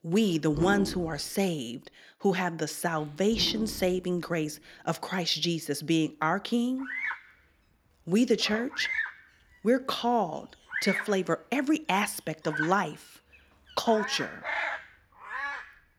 We the ones who are saved, who have the salvation-saving grace of Christ Jesus being our king, we the church, we're called to flavor every aspect of life, culture,